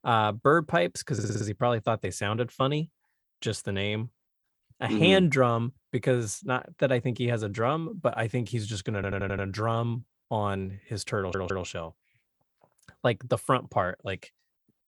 Uh, bird pipes because he probably thought they sounded funny. Just the name, a mm-hmm. hand drum because not that I think he has a drum, but I think he's just gonna drum on his turtle shell. Like the front part, like